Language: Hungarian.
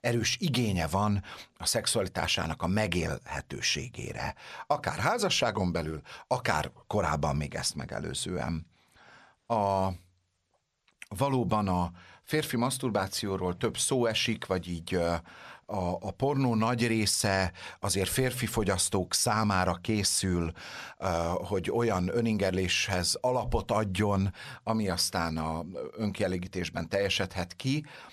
erős igénye van a szexualitásának a megélhetőségére. Akár házasságon belül, akár korábban még ezt megelőzően. A valóban a férfi maszturbációról több szó esik, vagy így a, a, pornó nagy része azért férfi fogyasztók számára készül, hogy olyan öningerléshez alapot adjon, ami aztán a önkielégítésben teljesedhet ki.